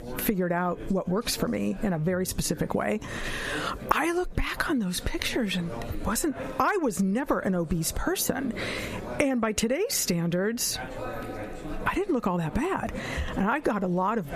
figured out what works for me in a very specific way. I look back on those pictures and it wasn't I was never an obese person, and by today's standards. I didn't look all that bad, and I got a lot of